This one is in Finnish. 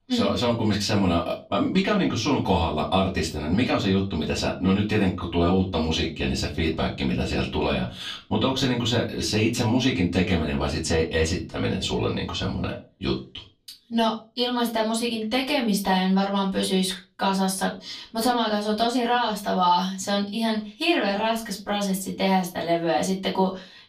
se on, mm. se on semmoinen, mikä on niin sun kohdalla artistinen, niin mikä on se juttu, mitä sä, no nyt tietenkin kun tulee uutta musiikkia, niin se feedback, mitä siellä tulee, ja, mutta onko se, niin se, se itse musiikin tekeminen vai sit se esittäminen sulle niin semmoinen? Juttu. No ilman sitä musiikin tekemistä en varmaan pysyisi kasassa, mutta samaan se on tosi raastavaa. Se on ihan hirveän raskas prosessi tehdä sitä levyä ja sitten kun